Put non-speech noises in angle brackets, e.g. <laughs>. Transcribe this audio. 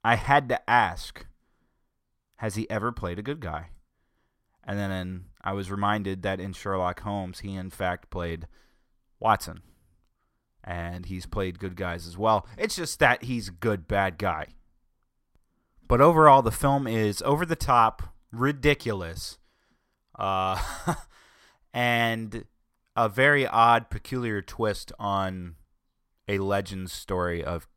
I had to ask Has he ever played a good guy? And then and I was reminded that in Sherlock Holmes, he in fact played Watson. And he's played good guys as well. It's just that he's a good bad guy. But overall, the film is over the top, ridiculous, uh, <laughs> and a very odd, peculiar twist on a legend story of,